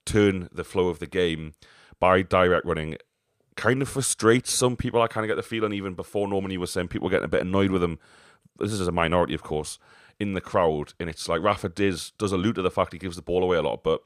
turn the flow of the game by direct running kind of frustrates some people. I kind of get the feeling even before Normandy was saying people were getting a bit annoyed with him. This is as a minority, of course in the crowd, and it's like Rafa Diz does allude to the fact he gives the ball away a lot, but